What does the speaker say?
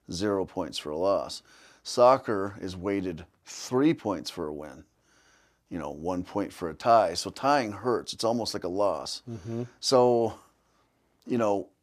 zero points for a loss Soccer is weighted three points for a win you know one point for a tie so tying hurts it's almost like a loss mm-hmm. so you know